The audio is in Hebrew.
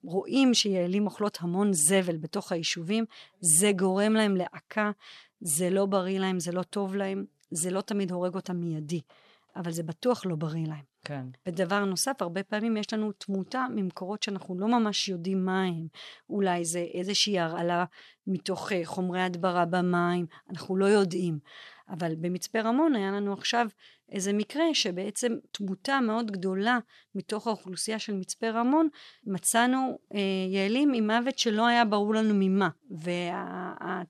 רואים שיעלים אוכלות המון זבל בתוך היישובים, זה גורם להם לעקה, זה לא בריא להם, זה לא טוב להם, זה לא תמיד הורג אותם מידי, אבל זה בטוח לא בריא להם. ודבר כן. נוסף, הרבה פעמים יש לנו תמותה ממקורות שאנחנו לא ממש יודעים מה הם. אולי זה איזושהי הרעלה מתוך חומרי הדברה במים, אנחנו לא יודעים. אבל במצפה רמון היה לנו עכשיו איזה מקרה שבעצם תמותה מאוד גדולה מתוך האוכלוסייה של מצפה רמון, מצאנו אה, יעלים עם מוות שלא היה ברור לנו ממה.